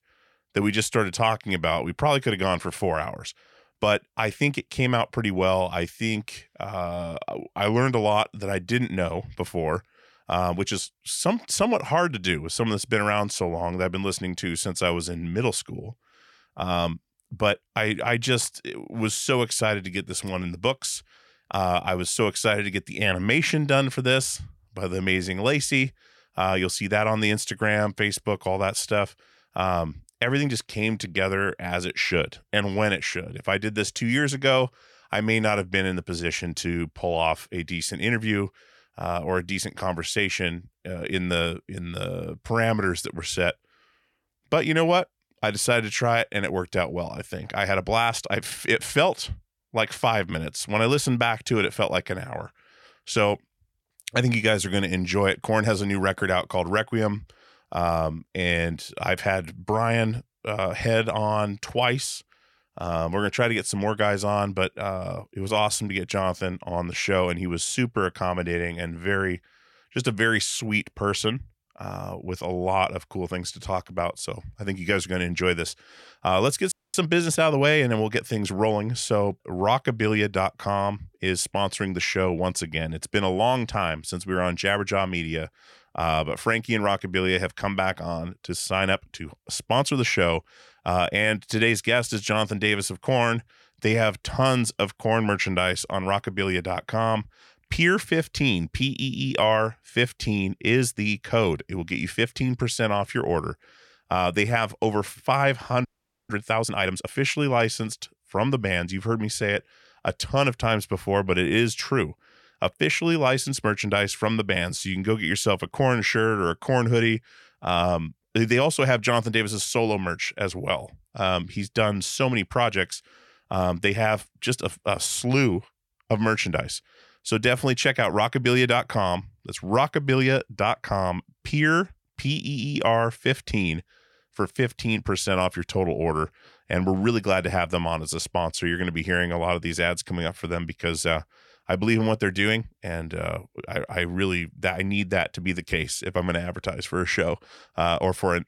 that we just started talking about. We probably could have gone for four hours, but I think it came out pretty well. I think uh I learned a lot that I didn't know before, uh, which is some somewhat hard to do with someone that's been around so long that I've been listening to since I was in middle school. Um but I, I just was so excited to get this one in the books. Uh, I was so excited to get the animation done for this by the amazing Lacey. Uh, you'll see that on the Instagram, Facebook, all that stuff. Um, everything just came together as it should and when it should. If I did this two years ago, I may not have been in the position to pull off a decent interview uh, or a decent conversation uh, in the in the parameters that were set. But you know what? I decided to try it and it worked out well. I think I had a blast. I f- it felt like five minutes. When I listened back to it, it felt like an hour. So I think you guys are going to enjoy it. Corn has a new record out called Requiem. Um, and I've had Brian uh, head on twice. Um, we're going to try to get some more guys on, but uh, it was awesome to get Jonathan on the show. And he was super accommodating and very, just a very sweet person. Uh, with a lot of cool things to talk about. So, I think you guys are going to enjoy this. Uh, let's get some business out of the way and then we'll get things rolling. So, rockabilia.com is sponsoring the show once again. It's been a long time since we were on Jabberjaw Media, uh, but Frankie and Rockabilia have come back on to sign up to sponsor the show. Uh, and today's guest is Jonathan Davis of Corn. They have tons of Corn merchandise on rockabilia.com. Pier 15, Peer fifteen, P E E R fifteen, is the code. It will get you fifteen percent off your order. Uh, they have over five hundred thousand items officially licensed from the bands. You've heard me say it a ton of times before, but it is true. Officially licensed merchandise from the bands, so you can go get yourself a corn shirt or a corn hoodie. Um, they also have Jonathan Davis's solo merch as well. Um, he's done so many projects. Um, they have just a, a slew of merchandise so definitely check out rockabilia.com that's rockabilia.com peer P E 15 for 15% off your total order and we're really glad to have them on as a sponsor you're going to be hearing a lot of these ads coming up for them because uh, i believe in what they're doing and uh, I, I really that i need that to be the case if i'm going to advertise for a show uh, or for a